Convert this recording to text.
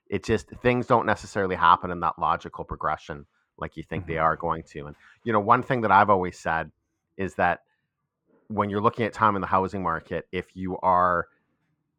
it's just things don't necessarily happen in that logical progression like you think mm-hmm. they are going to and you know one thing that i've always said is that when you're looking at time in the housing market if you are